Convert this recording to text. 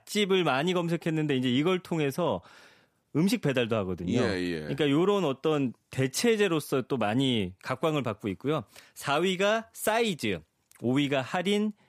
많이 검색했는데 이제 이걸 통해서 음식 배달도 하거든요. 예. 예. 그러니까 이런 어떤 대체제로서 또 많이 각광을 받고 있고요. 4위가 사이즈, 5위가 할인,